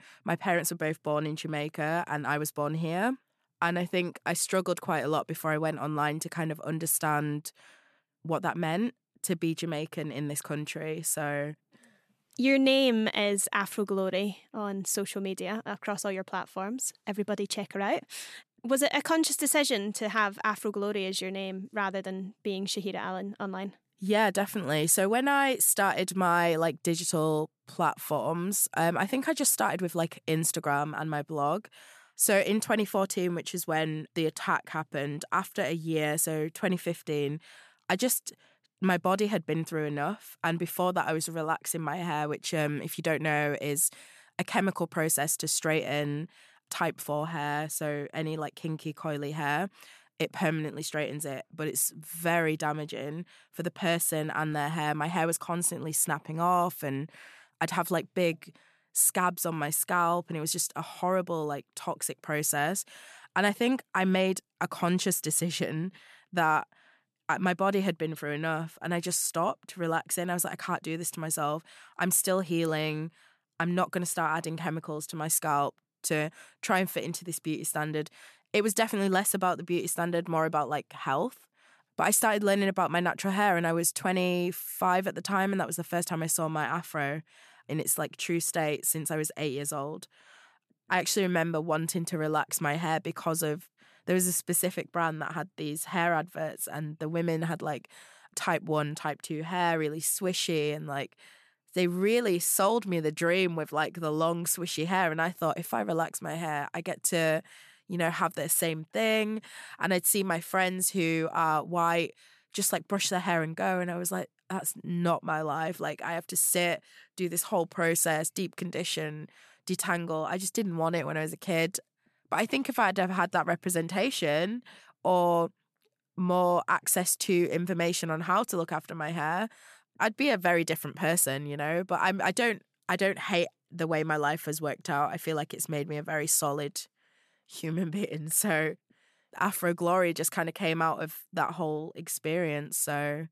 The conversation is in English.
my parents were both born in Jamaica and I was born here. And I think I struggled quite a lot before I went online to kind of understand what that meant to be Jamaican in this country. So. Your name is Afroglory on social media across all your platforms. Everybody check her out. Was it a conscious decision to have Afroglory as your name rather than being Shahida Allen online? Yeah, definitely. So when I started my like digital platforms, um I think I just started with like Instagram and my blog. So in 2014, which is when the attack happened after a year, so 2015, I just my body had been through enough, and before that, I was relaxing my hair, which, um, if you don't know, is a chemical process to straighten type four hair. So, any like kinky, coily hair, it permanently straightens it, but it's very damaging for the person and their hair. My hair was constantly snapping off, and I'd have like big scabs on my scalp, and it was just a horrible, like toxic process. And I think I made a conscious decision that. My body had been through enough and I just stopped relaxing. I was like, I can't do this to myself. I'm still healing. I'm not going to start adding chemicals to my scalp to try and fit into this beauty standard. It was definitely less about the beauty standard, more about like health. But I started learning about my natural hair and I was 25 at the time. And that was the first time I saw my afro in its like true state since I was eight years old. I actually remember wanting to relax my hair because of. There was a specific brand that had these hair adverts, and the women had like type one, type two hair, really swishy. And like, they really sold me the dream with like the long, swishy hair. And I thought, if I relax my hair, I get to, you know, have the same thing. And I'd see my friends who are white just like brush their hair and go. And I was like, that's not my life. Like, I have to sit, do this whole process, deep condition, detangle. I just didn't want it when I was a kid. But I think if I'd ever had that representation or more access to information on how to look after my hair, I'd be a very different person, you know? But I'm I don't, I don't hate the way my life has worked out. I feel like it's made me a very solid human being. So Afroglory just kind of came out of that whole experience. So